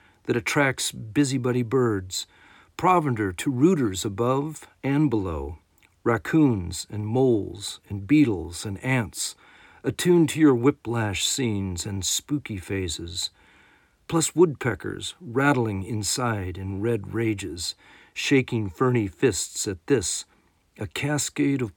that attracts busybody birds, provender to rooters above and below, raccoons and moles and beetles and ants, attuned to your whiplash scenes and spooky phases plus woodpeckers rattling inside in red rages shaking ferny fists at this a cascade of